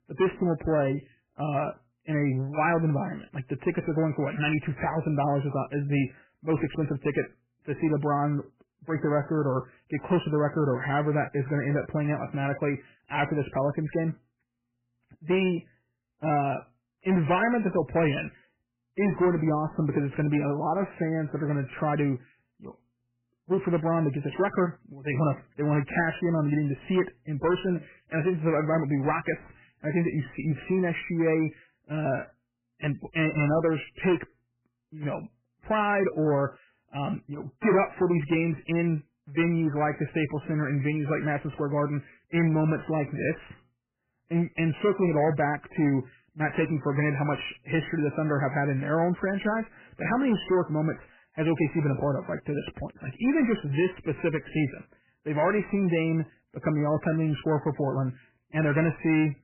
this team will play. Uh, in a wild environment, like the tickets are going for what ninety two thousand dollars is the most expensive ticket to see LeBron break the record or get close to the record or however that is going to end up playing out mathematically after this Pelicans game, the uh, environment that they'll play in is going to be awesome because it's going to be a lot of fans that are going to try to you know, root for LeBron to get this record. They want to they want to cash in on getting to see it in person, and I think that the environment will be raucous. And I think that you you've seen SGA. Uh, and, and and others take you know pride or um you know get up for these games in venues like the Staples Center in venues like Madison Square Garden in moments like this and, and circling it all back to not taking for granted how much history the Thunder have had in their own franchise but how many historic moments has OKC been a part of like to this point like even just this specific season they've already seen Dame become the all time leading scorer for Portland and they're going to see